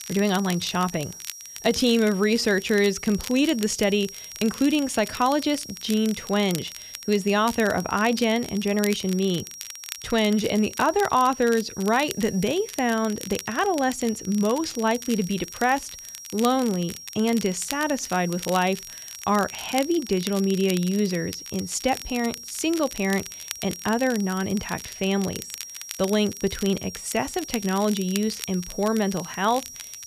or doing online shopping. A team of researchers completed the study, including psychologist Gene Twenge, who is the author of iGen and Generation Me. Twenge and the other authors write that they found the adolescents most likely to be depressed, lonely, and dissatisfied with life. Are heavy digital media users in step-parent, single-parent, and other non-intact families. The link between excessive technology use and poor mental health